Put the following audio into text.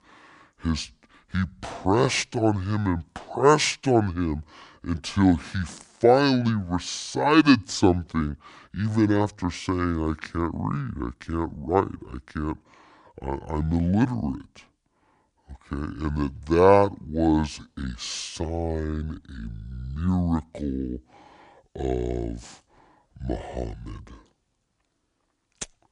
His he pressed on him and pressed on him until he finally recited something. Even after saying, "I can't read. I can't write. I can't. I, I'm illiterate." Okay, and that that was a sign, a miracle of Muhammad.